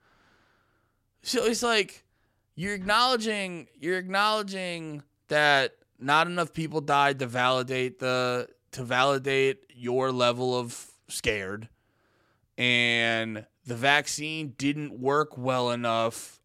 So it's like you're acknowledging you're acknowledging that not enough people died to validate the to validate your level of scared. and the vaccine didn't work well enough.